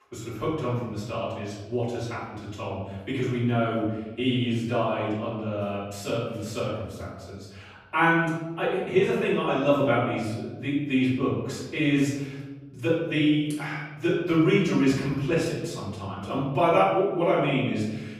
we're sort of hooked on from the start is what has happened to Tom because we know he's died under certain circumstances. And I, here's the thing I love about these the, these books is that the, the the reader is complicit sometimes and by that what what i mean is